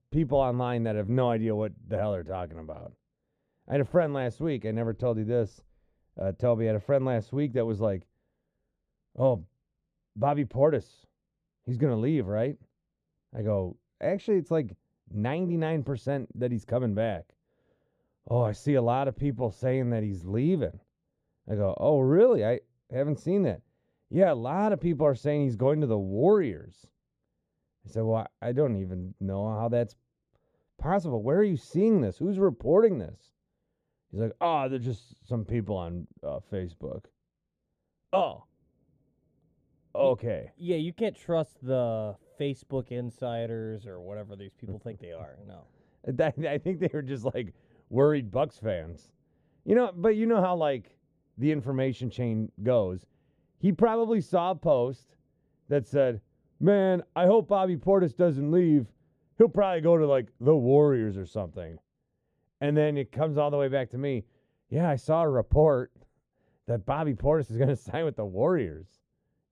people online that have no idea what the hell they're talking about. I had a friend last week. I never told you this, uh, Toby. I had a friend last week that was like, "Oh, Bobby Portis, he's gonna leave, right?" I go actually it's like 99 percent that he's coming back oh I see a lot of people saying that he's leaving I go oh really I haven't seen that yeah a lot of people are saying he's going to the Warriors I said well I don't even know how that's possible where are you seeing this who's reporting this he's like oh there's just some people on uh, Facebook oh Okay. Yeah, you can't trust the Facebook insiders or whatever these people think they are. No. I think they were just like worried Bucks fans. You know, but you know how like the information chain goes. He probably saw a post that said, man, I hope Bobby Portis doesn't leave. He'll probably go to like the Warriors or something. And then it comes all the way back to me. Yeah, I saw a report that Bobby Portis is going to sign with the Warriors